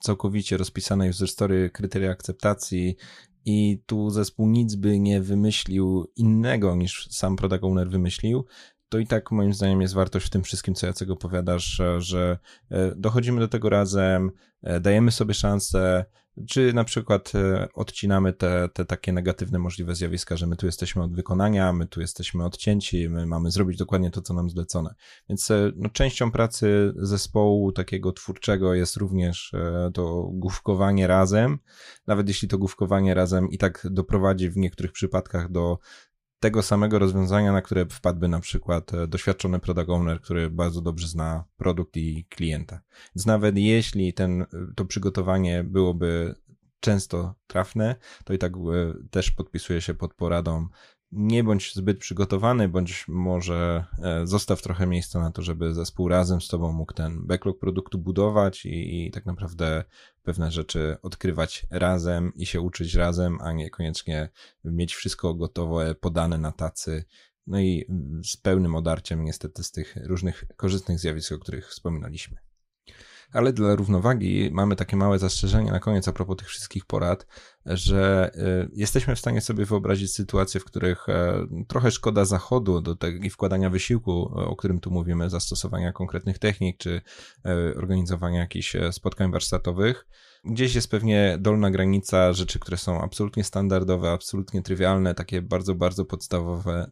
całkowicie rozpisane już z historii kryteria akceptacji, i tu zespół nic by nie wymyślił innego niż sam protagoner wymyślił. To i tak moim zdaniem jest wartość w tym wszystkim, co ja czego powiadasz, że dochodzimy do tego razem, dajemy sobie szansę, czy na przykład odcinamy te, te takie negatywne możliwe zjawiska, że my tu jesteśmy od wykonania, my tu jesteśmy odcięci, my mamy zrobić dokładnie to, co nam zlecone. Więc no, częścią pracy zespołu takiego twórczego jest również to główkowanie razem, nawet jeśli to główkowanie razem i tak doprowadzi w niektórych przypadkach do tego samego rozwiązania, na które wpadłby na przykład doświadczony protagoner, który bardzo dobrze zna produkt i klienta. Więc nawet jeśli ten, to przygotowanie byłoby często trafne, to i tak też podpisuje się pod poradą nie bądź zbyt przygotowany, bądź może zostaw trochę miejsca na to, żeby zespół razem z tobą mógł ten backlog produktu budować i tak naprawdę pewne rzeczy odkrywać razem i się uczyć razem, a nie koniecznie mieć wszystko gotowe, podane na tacy. No i z pełnym odarciem, niestety, z tych różnych korzystnych zjawisk, o których wspominaliśmy. Ale dla równowagi mamy takie małe zastrzeżenie na koniec a propos tych wszystkich porad, że jesteśmy w stanie sobie wyobrazić sytuacje, w których trochę szkoda zachodu do tego wkładania wysiłku, o którym tu mówimy, zastosowania konkretnych technik czy organizowania jakichś spotkań warsztatowych. Gdzieś jest pewnie dolna granica rzeczy, które są absolutnie standardowe, absolutnie trywialne, takie bardzo, bardzo podstawowe,